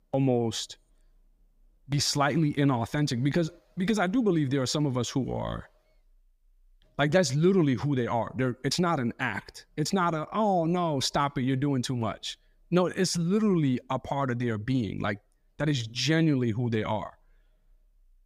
almost be slightly inauthentic because because I do believe there are some of us who are like that's literally who they are they're it's not an act it's not a oh no stop it you're doing too much no it's literally a part of their being like that is genuinely who they are